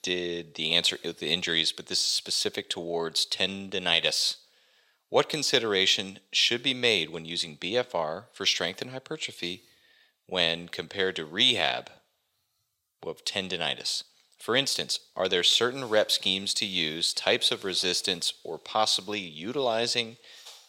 did the answer with the injuries, but this is specific towards tendinitis. What consideration should be made when using BFR for strength and hypertrophy when compared to rehab of tendinitis? For instance, are there certain rep schemes to use, types of resistance or possibly utilizing